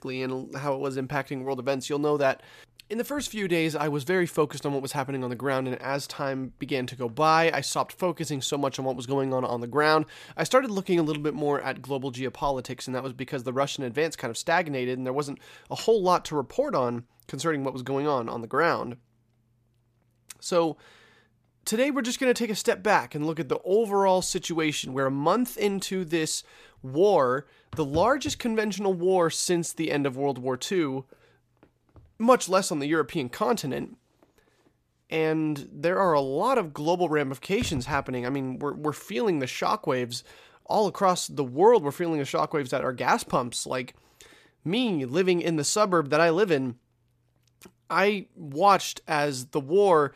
and how it was impacting world events, you'll know that in the first few days I was very focused on what was happening on the ground. And as time began to go by, I stopped focusing so much on what was going on on the ground. I started looking a little bit more at global geopolitics, and that was because the Russian advance kind of stagnated and there wasn't a whole lot to report on concerning what was going on on the ground. So. Today, we're just going to take a step back and look at the overall situation. We're a month into this war, the largest conventional war since the end of World War II, much less on the European continent. And there are a lot of global ramifications happening. I mean, we're, we're feeling the shockwaves all across the world. We're feeling the shockwaves at our gas pumps, like me living in the suburb that I live in. I watched as the war